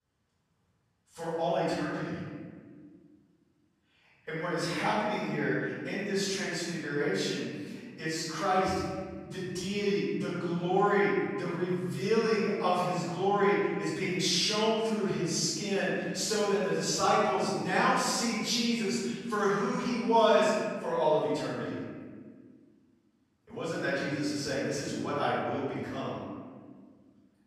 for all eternity. And what is happening here in this transfiguration is Christ, the deity, the glory, the revealing of his glory is being shown through his skin so that the disciples now see Jesus for who he was for all of eternity. It wasn't that Jesus is saying, This is what I will become.